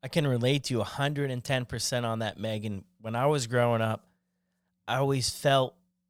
I can relate to you 110% on that, Megan. When I was growing up, I always felt